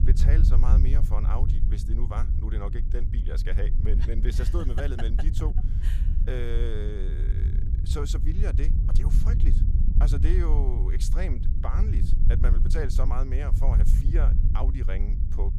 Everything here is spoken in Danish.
betale så meget mere for en Audi, hvis det nu var. Nu er det nok ikke den bil, jeg skal have, men, men hvis jeg stod med valget mellem de to... Øh, så, så vil jeg det. Og det er jo frygteligt. Altså, det er jo ekstremt barnligt, at man vil betale så meget mere for at have fire Audi-ringe på